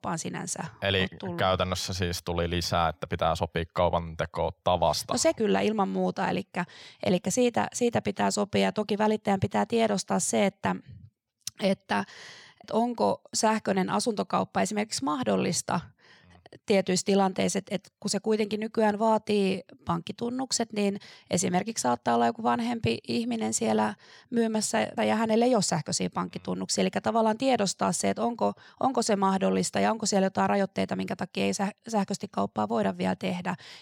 sinänsä Eli ole tullut. käytännössä siis tuli lisää, että pitää sopia kaupan teko No se kyllä ilman muuta, eli, siitä, siitä, pitää sopia. Toki välittäjän pitää tiedostaa se, että, että että onko sähköinen asuntokauppa esimerkiksi mahdollista? Tietysti tilanteissa, että kun se kuitenkin nykyään vaatii pankkitunnukset, niin esimerkiksi saattaa olla joku vanhempi ihminen siellä myymässä, tai hänelle ei ole sähköisiä pankkitunnuksia. Eli tavallaan tiedostaa se, että onko, onko se mahdollista, ja onko siellä jotain rajoitteita, minkä takia ei sähköistä kauppaa voida vielä tehdä.